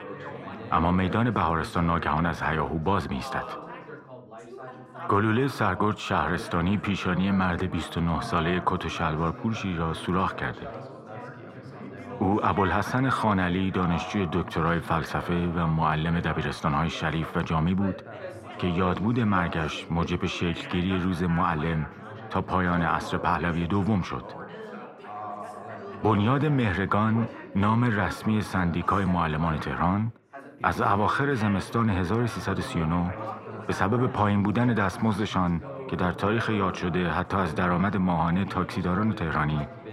اما میدان بهارستان ناگهان از هیاهو باز میستد. گلوله سرگرد شهرستانی پیشانی مرد 29 ساله کت و شلوار پورشی را سوراخ کرده. او ابوالحسن خانعلی دانشجوی دکترای فلسفه و معلم دبیرستانهای شریف و جامی بود که یادبود مرگش موجب شکلگیری روز معلم تا پایان عصر پهلوی دوم شد. بنیاد مهرگان نام رسمی سندیکای معلمان تهران از اواخر زمستان 1339 به سبب پایین بودن دستمزدشان که در تاریخ یاد شده حتی از درآمد ماهانه تاکسیداران تهرانی